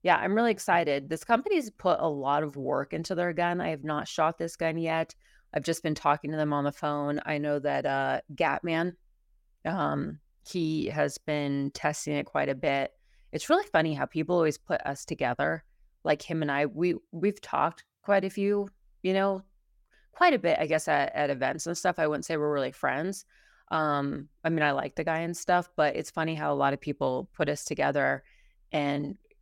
yeah, I'm really excited. This company's put a lot of work into their gun. I have not shot this gun yet. I've just been talking to them on the phone. I know that uh, Gatman um, he has been testing it quite a bit. It's really funny how people always put us together, like him and I. We we've talked quite a few, you know, quite a bit, I guess, at, at events and stuff. I wouldn't say we're really friends. Um, I mean, I like the guy and stuff, but it's funny how a lot of people put us together, and